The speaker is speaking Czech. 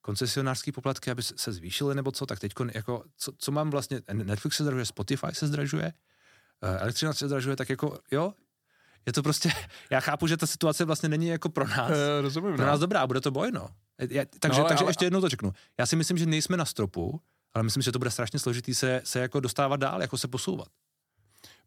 koncesionářské poplatky, aby se zvýšily nebo co, tak teď jako, co, co mám vlastně, Netflix se zdražuje, Spotify se zdražuje, elektřina se zdražuje, tak jako jo, je to prostě, já chápu, že ta situace vlastně není jako pro nás, uh, rozumím, pro nás ne. dobrá, bude to bojno. Je, takže no, takže ale ještě a... jednou to řeknu. Já si myslím, že nejsme na stropu, ale myslím, že to bude strašně složitý se, se jako dostávat dál, jako se posouvat